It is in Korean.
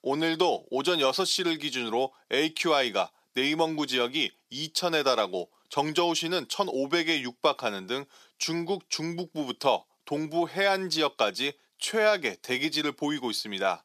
오늘도 오전 6시를 기준으로 AQI가 네이멍구 지역이 2천에 달하고 정저우시는 1500에 육박하는 등 중국 중북부부터 동부 해안 지역까지 최악의 대기지를 보이고 있습니다.